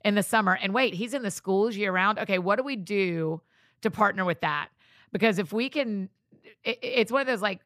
in the summer. And wait, he's in the schools year round. Okay, what do we do to partner with that? Because if we can, it, it's one of those like,